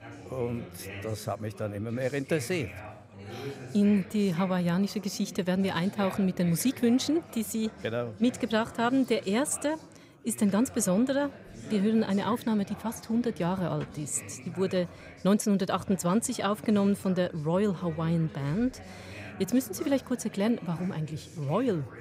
Und das hat mich dann immer mehr interessiert. In die hawaiianische Geschichte werden wir eintauchen mit den Musikwünschen, die Sie genau. mitgebracht haben. Der erste ist ein ganz besonderer. Wir hören eine Aufnahme, die fast 100 Jahre alt ist. Die wurde 1928 aufgenommen von der Royal Hawaiian Band. Jetzt müssen Sie vielleicht kurz erklären, warum eigentlich Royal?